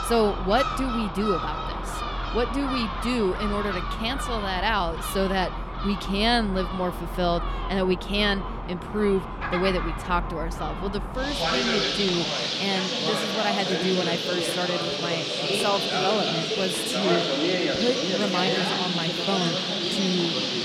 So, what do we do about this? What do we do in order to cancel that out so that we can live more fulfilled and that we can improve the way that we talk to ourselves? Well, the first thing to do, and this is what I had to do when I first started with my self development, was to put reminders on my phone to